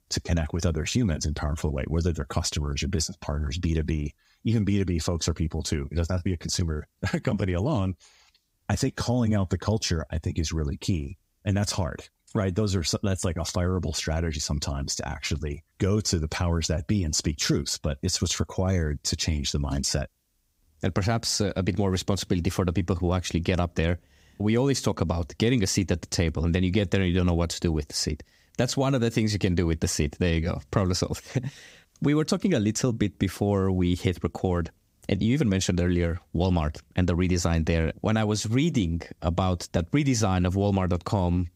to connect with other humans in a powerful way, whether they're customers or business partners, B2B, even B2B folks are people too. It does not have to be a consumer company alone. I think calling out the culture, I think is really key. And that's hard, right? Those are, that's like a fireable strategy sometimes to actually go to the powers that be and speak truth, but it's what's required to change the mindset. And perhaps a bit more responsibility for the people who actually get up there. We always talk about getting a seat at the table, and then you get there and you don't know what to do with the seat. That's one of the things you can do with the seat. There you go, problem solved. we were talking a little bit before we hit record, and you even mentioned earlier Walmart and the redesign there. When I was reading about that redesign of walmart.com,